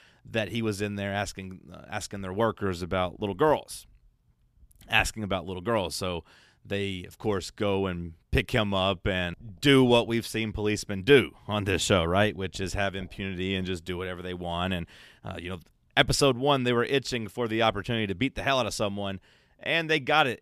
that he was in there asking asking their workers about little girls, asking about little girls. So they, of course, go and pick him up and do what we've seen policemen do on this show, right? Which is have impunity and just do whatever they want. And uh, you know, episode one they were itching for the opportunity to beat the hell out of someone. And they got it